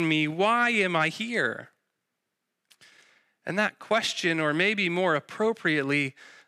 me? Why am I here? And that question, or maybe more appropriately,